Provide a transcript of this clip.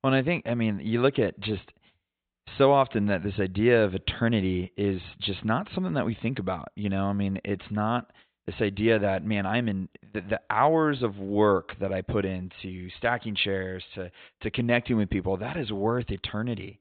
well, I think I mean you look at just so often that this idea of eternity is just not something that we think about. You know, I mean, it's not this idea that man, I'm in the, the hours of work that I put into stacking chairs to to connecting with people that is worth eternity.